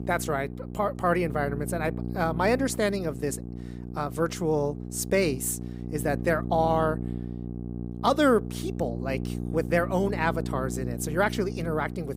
that's right Par- party environments and i uh, my understanding of this uh, virtual space is that there are other people like with their own avatars in it so you're actually interacting